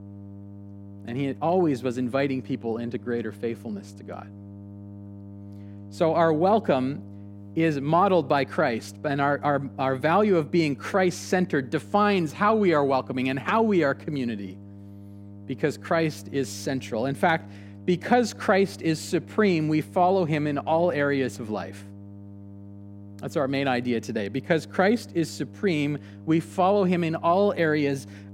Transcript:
And he always was inviting people into greater faithfulness to God. So, our welcome. Is modeled by Christ, and our, our, our value of being Christ centered defines how we are welcoming and how we are community because Christ is central. In fact, because Christ is supreme, we follow him in all areas of life. That's our main idea today. Because Christ is supreme, we follow him in all areas